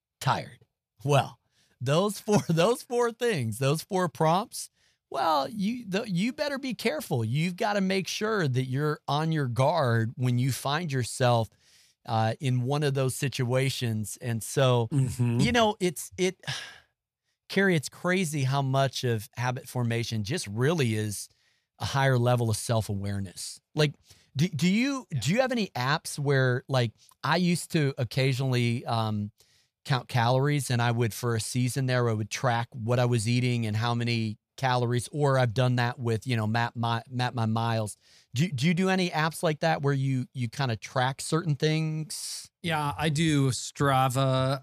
tired. Well, those four those four things, those four prompts. Well, you the, you better be careful. You've got to make sure that you're on your guard when you find yourself uh, in one of those situations. And so, mm-hmm. you know, it's it, Carrie. It's crazy how much of habit formation just really is a higher level of self awareness like do, do you yeah. do you have any apps where like i used to occasionally um count calories and i would for a season there i would track what i was eating and how many calories or i've done that with you know map my map my miles do, do you do any apps like that where you you kind of track certain things yeah i do strava